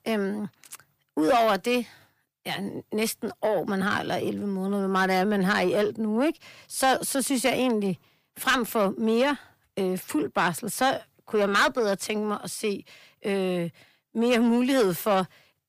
øh, ud over det ja, næsten år, man har, eller 11 måneder, eller hvor meget det er, man har i alt nu, ikke? Så, så synes jeg egentlig, frem for mere øh, fuld barsel, så kunne jeg meget bedre tænke mig at se... Øh, mere mulighed for